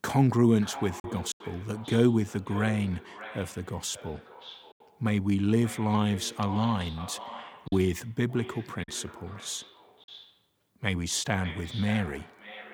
congruent with the gospel, that go with the grain of the gospel. May we live lives aligned with biblical principles. May we stand with Mary